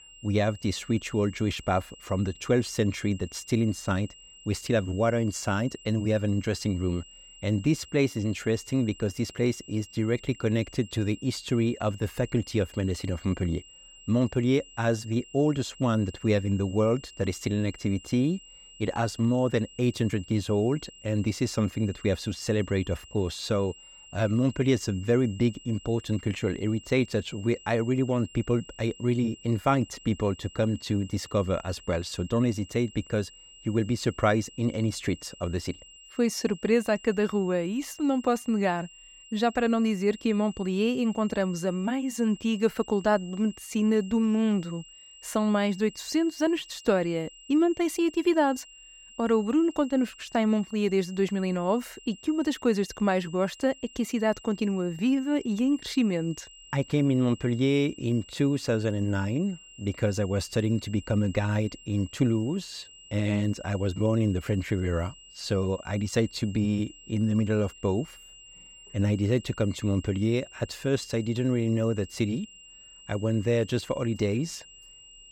We have this ritual Jewish bath from the 12th century that's still inside. We still have water inside and we have an dressing room. And this place is interesting because this place is directly connected to the history of the Faculty of Medicine of Montpellier. Montpellier has the oldest one that we have in the world that is still in activity it has more than 800 years old and this is something that we have to celebrate of course so uh, montpellier is a very big important cultural heritage that i really want people i really invite people to come to discover as well so don't hesitate because you will be surprised in any street of the city foi surpresa a cada rua isso não posso negar já para não dizer que em montpellier encontramos a mais antiga faculdade de medicina do mundo São mais de 800 anos de história e mantém-se em atividade. Ora o Bruno conta-nos que está em Montpellier desde 2009 e que uma das coisas de que mais gosta é que a cidade continua viva e em crescimento. I came in Montpellier in 2009 because I was studying to become a guide in Toulouse and I was born in the French Riviera, so I decided to be in the middle of both. And I decided to come to Montpellier. At first I didn't really know that city. I went there just for a